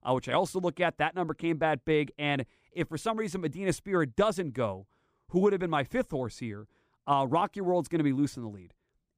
uh, which I also look at. That number came back big. And if for some reason Medina Spirit doesn't go, who would have been my fifth horse here, uh, Rock Your World's going to be loose in the lead.